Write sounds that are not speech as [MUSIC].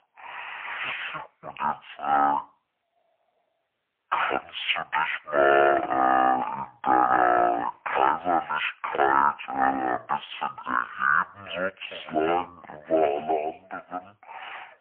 [LAUGHS] und jetzt äh, kannst du dich mal äh, in deiner Kaiserlichkeit äh, ein bisschen erheben sozusagen über alle anderen